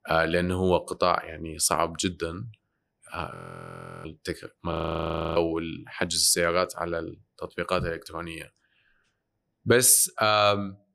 لانه هو قطاع يعني صعب جدا مال مال او الحجز السيارات على التطبيقات الالكترونيه بس